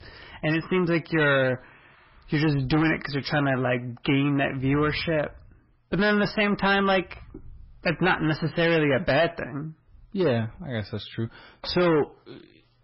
And it seems like you're, you're just doing it because you're trying to like gain that viewership. But then at the same time, like that's not necessarily a bad thing. Yeah, I guess that's true. So